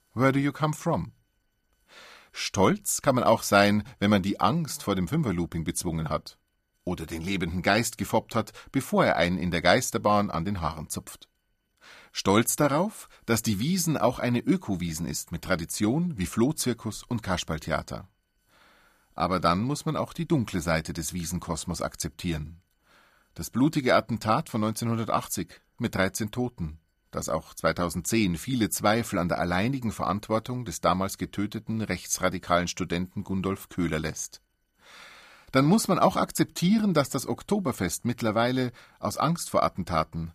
where do you come from? Stolz kann man auch sein, wenn man die Angst vor dem Fünferlooping bezwungen hat oder den lebenden Geist gefoppt hat, bevor er einen in der Geisterbahn an den Haaren zupft. Stolz darauf, dass die Wiesen auch eine Ökowiesen ist mit Tradition wie Flohzirkus und Kasperltheater. Aber dann muss man auch die dunkle Seite des Wiesenkosmos akzeptieren. Das blutige Attentat von 1980 mit 13 Toten das auch 2010 viele Zweifel an der alleinigen Verantwortung des damals getöteten rechtsradikalen Studenten Gundolf Köhler lässt. Dann muss man auch akzeptieren, dass das Oktoberfest mittlerweile aus Angst vor Attentaten